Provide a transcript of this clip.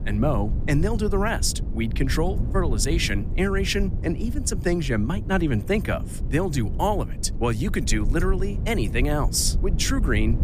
and mow, and they'll do the rest: weed control, fertilization, aeration, and even some things you might not even think of. They'll do all of it, while well, you can do literally anything else. With True Green,